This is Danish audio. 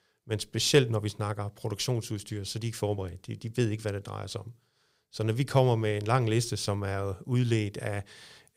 men specielt når vi snakker produktionsudstyr, så de er ikke forberedt. De, de ved ikke, hvad det drejer sig om. Så når vi kommer med en lang liste, som er udledt af